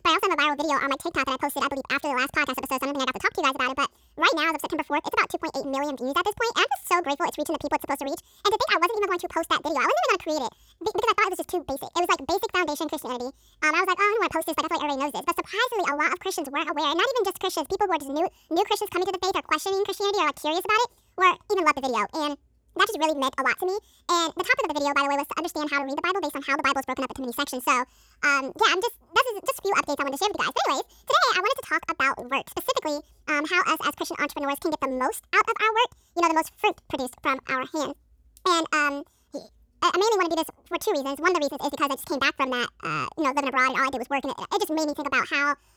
But I also have a viral video on my TikTok that I posted, I believe, after the last podcast episode. So I don't think I got to talk to you guys about it, but right now as of september 4th it's about 2.8 million views at this point and i'm just so grateful it's reaching the people it's supposed to reach and to think i wasn't even going to post that video i wasn't even going to create it be- because i thought it was just too basic it was like basic foundation christianity um, i was like oh i don't want to post this like i feel like everybody knows this but surprisingly a lot of christians weren't aware and not even just christians people who are just new new christians coming to the faith or questioning christianity or like curious about it or even love the video and that just really meant a lot to me and the topic of the video by the way was to understand how to read the bible based on how the bible is broken up into many sections so um yeah i'm just that's just a few updates i wanted to share with you guys but anyways today i wanted to talk about work specifically um, how us as christian entrepreneurs can get the most out of our work you know the most fruit produced from our hands and um I mainly wanna do this for two reasons. One of the reasons is because I just came back from that uh, you know, living abroad and all I did was work and it, it just made me think about how